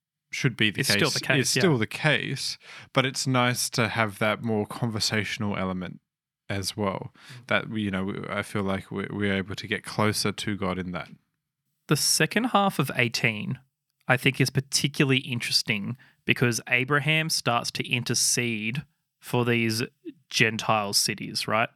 should be the, it's case. Still the case it's yeah. still the case but it's nice to have that more conversational element as well mm. that you know I feel like we are able to get closer to god in that the second half of 18 i think is particularly interesting because abraham starts to intercede for these gentile cities right